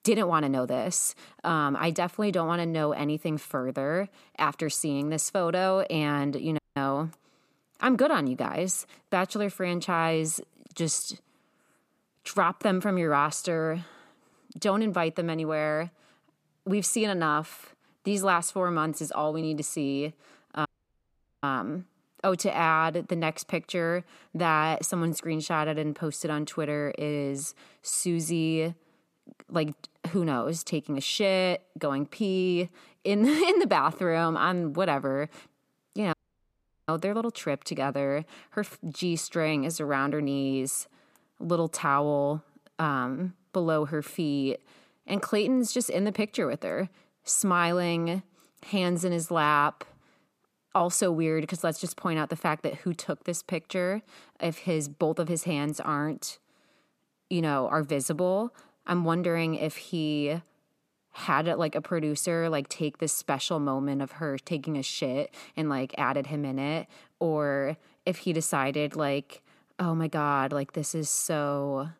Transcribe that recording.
didn't want to know this. Um, I definitely don't want to know anything further after seeing this photo. And, you know, I'm good on you guys. Bachelor franchise just. Drop them from your roster. Don't invite them anywhere. We've seen enough. These last four months is all we need to see. Um, oh, to add, the next picture that someone screenshotted and posted on Twitter is Susie, like, who knows, taking a shit, going pee in, in the bathroom on whatever. You know, their little trip together. Her G string is around her knees, little towel. Um, below her feet and clayton's just in the picture with her smiling hands in his lap also weird because let's just point out the fact that who took this picture if his both of his hands aren't you know are visible i'm wondering if he had it, like a producer like take this special moment of her taking a shit and like added him in it or if he decided like oh my god like this is so